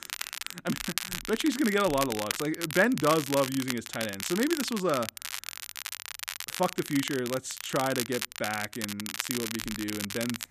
I mean, bet you he's gonna get a lot of looks. Like Ben does love using his tight end, so maybe this was a fuck the future let's try to get back and see what we can do and Ben